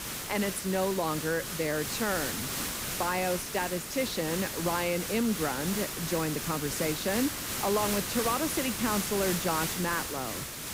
and it's no longer their turn. Biostatistician Ryan Imgrund joined the conversation along with Toronto City Councilor Josh Matlow,